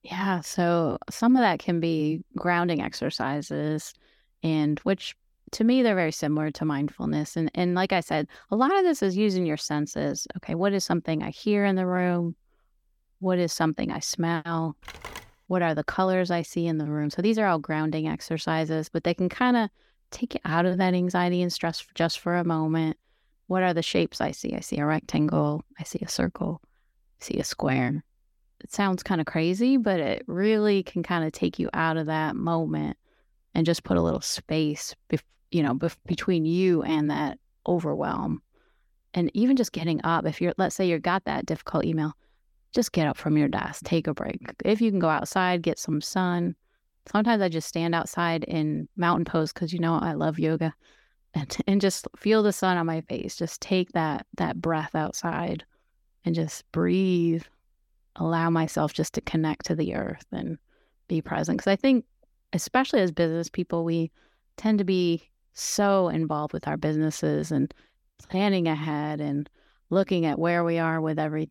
Yeah, so some of that can be grounding exercises, and which to me they're very similar to mindfulness. And and like I said, a lot of this is using your senses. Okay, what is something I hear in the room? What is something I smell? What are the colors I see in the room? So these are all grounding exercises, but they can kind of. Take it out of that anxiety and stress for just for a moment. What are the shapes I see? I see a rectangle, I see a circle, I see a square. It sounds kind of crazy, but it really can kind of take you out of that moment and just put a little space, bef- you know, bef- between you and that overwhelm. And even just getting up, if you're, let's say you've got that difficult email, just get up from your desk, take a break. If you can go outside, get some sun sometimes i just stand outside in mountain pose because you know i love yoga and, and just feel the sun on my face just take that that breath outside and just breathe allow myself just to connect to the earth and be present because i think especially as business people we tend to be so involved with our businesses and planning ahead and looking at where we are with